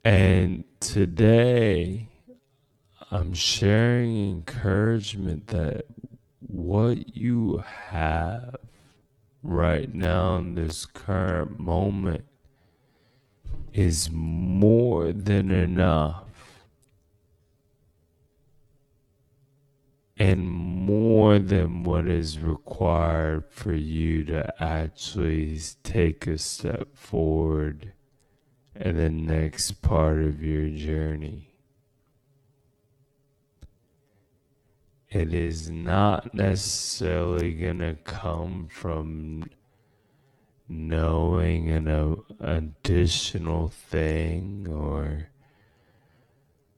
And today, I'm sharing encouragement that what you have right now in this current moment is more than enough and more than what is required for you to actually take a step forward in the next part of your journey. It is not necessarily going to come from knowing an additional thing, or